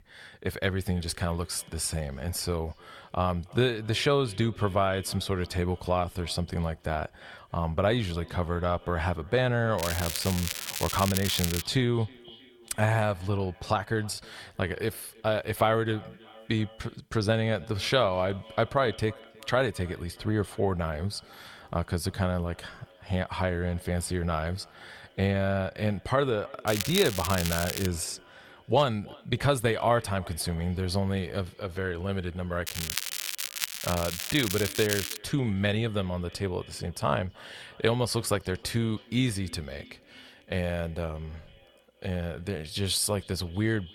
if everything just kind of looks the same. And so um, the the shows do provide some sort of tablecloth or something like that, um, but I usually cover it up or have a banner or have some or a combination of the two. I have little placards. Like if uh, if I were to be pr- presenting at the show, i I'd, I'd probably take. Try to take at least three or four knives because uh, they're kind of like ha- higher end, fancier knives. And, and part of the idea behind that is one, because they are time consuming, there's only a, a very limited number I can uh, do. But if there's too many of them on the table at the same time, it almost looks like they're too easy to make. And, um, and there's just like this weird